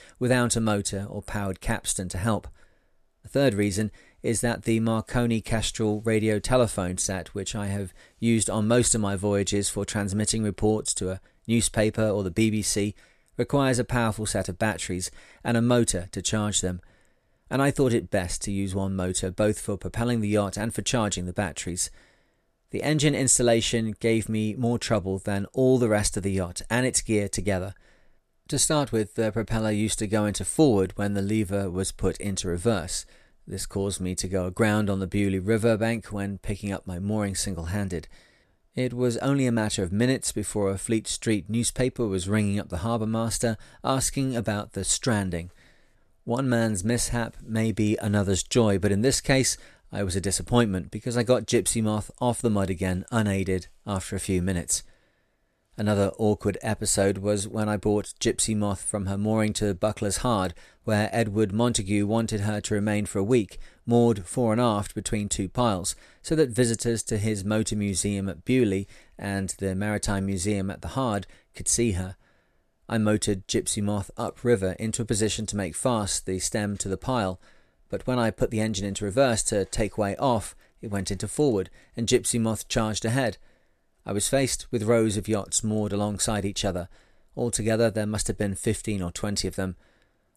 without a motor or powered capstan to help a third reason is that the Marconi Kestrel radio telephone set, which I have used on most of my voyages for transmitting reports to a newspaper or the BBC, requires a powerful set of batteries and a motor to charge them. And I thought it best to use one motor both for propelling the yacht and for charging the batteries. The engine installation gave me more trouble than all the rest of the yacht and its gear together. To start with, the propeller used to go into forward when the lever was put into reverse. This caused me to go aground on the Beaulieu River bank when picking up my mooring single-handed. It was only a matter of minutes before a Fleet Street newspaper was ringing up the harbour master, asking about the stranding. One man's mishap may be another's joy, but in this case, I was a disappointment, because I got Gypsy Moth off the mud again, unaided, after a few minutes." Another awkward episode was when I bought Gypsy Moth from her mooring to Buckler's Hard, where Edward Montague wanted her to remain for a week, moored fore and aft between two piles, so that visitors to his motor museum at Bewley and the Maritime Museum at the Hard could see her. I motored Gypsy Moth upriver into a position to make fast the stem to the pile, but when I put the engine into reverse to take way off, it went into forward, and Gypsy Moth charged ahead. I was faced with rows of yachts moored alongside each other. Altogether, there must have been fifteen or twenty of them.